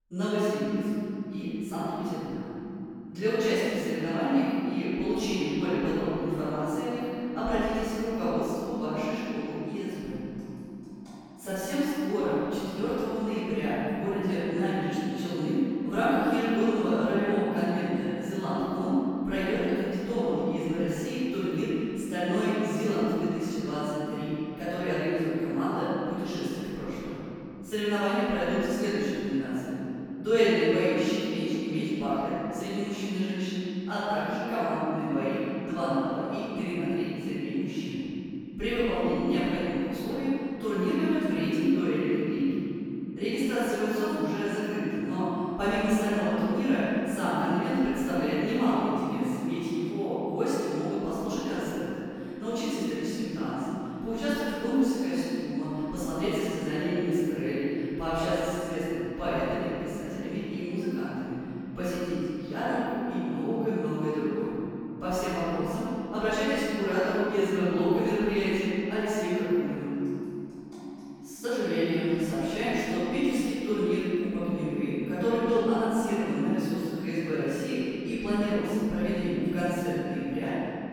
Новосибирск и Санкт-Петербург. Для участия в соревнованиях и получения более подробной информации о них обратитесь к руководству вашей школы ИСБ. Совсем скоро, 4 ноября, в городе Набережной Челны, в рамках ежегодного ролевого конвента «Зиланд-Кон» пройдет аккредитованный ИСБ России турнир «Стальной Зиланд-2023», который организует команда «Путешествие в прошлое». Соревнования пройдут в следующих номинациях. Дуэльные бои щит меч и меч баклер среди мужчин и женщин, а также командные бои 2 на 2 и 3 на 3 среди мужчин. При выполнении необходимых условий турнир войдет в рейтинг Дуэльной лиги. Регистрация бойцов уже закрыта, но помимо стального турнира сам конвент представляет немалый интерес, ведь его гости могут послушать концерты, научиться историческим танцам, поучаствовать в конкурсе костюма, посмотреть состязания министрелей, пообщаться с известными поэтами, писателями и музыкантами, посетить ярмарку и многое-многое другое. По всем вопросам обращайтесь к куратору ИСБ-блока мероприятия Алексею Кокурину. С сожалением, сообщаем, что питерский турнир Кубок Невы, который был анонсирован на ресурсах СБ России и планировался к проведению в конце ноября,